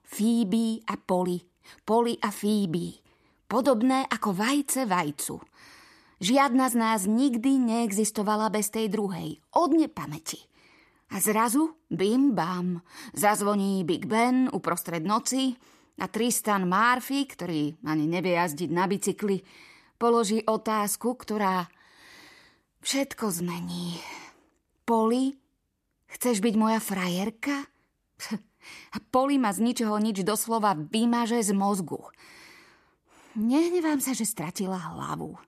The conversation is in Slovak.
Fíby a Poli. Polly a Fíby. Podobné ako vajce vajcu. Žiadna z nás nikdy neexistovala bez tej druhej. Od nepamäti. A zrazu, bim bam, zazvoní Big Ben uprostred noci a Tristan Murphy, ktorý ani nevie jazdiť na bicykli, položí otázku, ktorá všetko zmení. Poli Chceš byť moja frajerka? Pch, a Poli ma z ničoho nič doslova vymaže z mozgu. Nehnevám sa, že stratila hlavu.